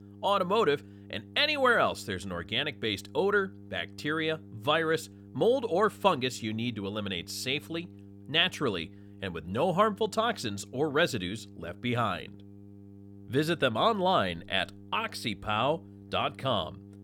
automotive, and anywhere else there's an organic based odor bacteria virus mold or fungus you need to eliminate safely naturally and with no harmful toxins or residues left behind visit them online at oxypow.com